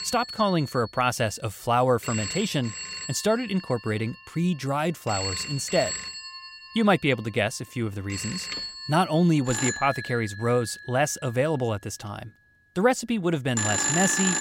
stopped calling for a process of flour fermentation and started incorporating pre dried flowers instead. You might be able to guess a few of the reasons. Not only was the apothecary's rose less available at this time, the recipe would have been less messy,